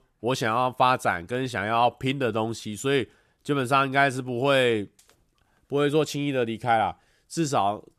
我想要发展跟想要拼的东西，所以基本上应该是不会不会说轻易的离开了。至少